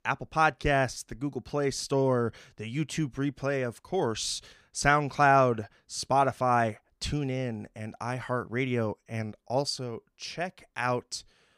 Apple Podcasts, the Google Play Store, the YouTube Replay, of course, SoundCloud, Spotify tune in and iheartradio and also check out